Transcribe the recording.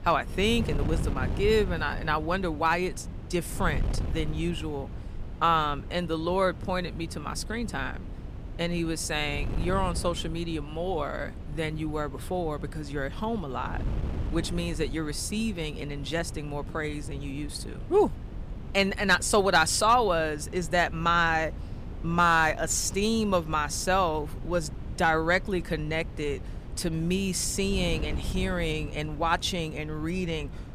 how I think and the wisdom I give and I and I wonder why it's different than usual. Um, and the Lord pointed me to my screen time, and He was saying you're on social media more than you were before because you're at home a lot, which means that you're receiving and ingesting more praise than you used to. Whew. And and I, so what I saw was is that my my esteem of myself was directly connected to me seeing and hearing and watching and reading